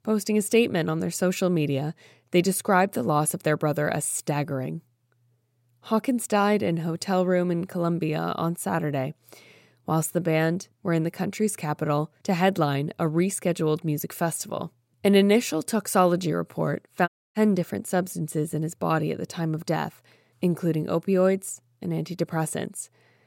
posting a statement on their social media they described the loss of their brother as staggering hawkins died in a hotel room in columbia on saturday whilst the band were in the country's capital to headline a rescheduled music festival. an initial toxicology report found ten different substances in his body at the time of death including opioids and antidepressants